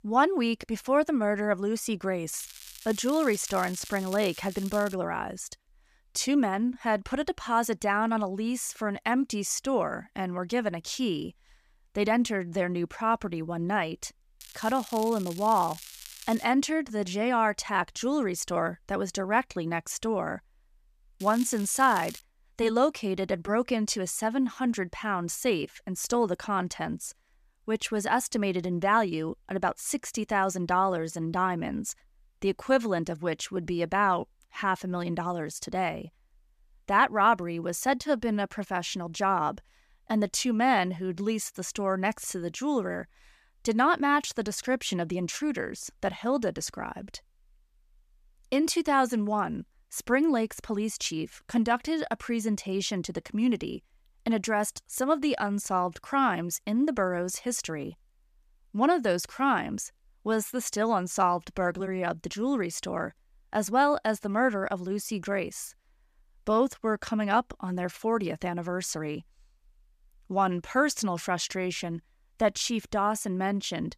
One week before the murder of Lucy Grace, a jewelry store in Spring Lake had been burglarized. Two men had put a deposit down on a lease for an empty store and were given a key. They'd entered their new property one night, cut a hole in the wall, and entered the J.R. Tack jewelry store that was directly next door. Once inside, they located and broke into a 700 pound safe and stole the contents, which was estimated in value at about $60,000 in diamonds, the equivalent of which would be about half a million dollars today that robbery was said to have been a professional job and the two men who'd leased the store next to the jeweler did not match the description of the intruders that hilda described in 2001 spring lakes police chief conducted a presentation to the community and addressed some of the unsolved crimes in the borough's history one of those crimes was the still unsolved burglary of the jewelry store as well as the murder of lucy grace both were coming up on their fortieth anniversary one personal frustration that chief dawson mentioned